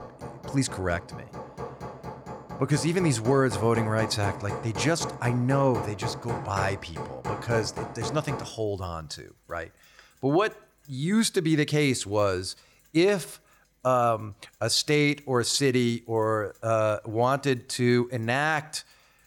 Please correct me. Because even these words, Voting Rights Act, like they just, I know they just go by people because it, there's nothing to hold on to, right? But what used to be the case was if, um, a state or a city or uh, wanted to enact